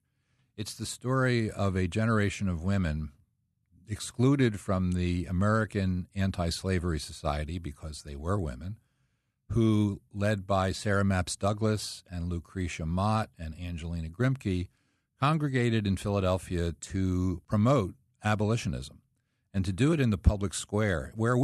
It's the story of a generation of women excluded from the American anti-slavery society because they were women who led by sarah maps douglas and lucretia mott and angelina grimke congregated in philadelphia to promote abolitionism and to do it in the public square where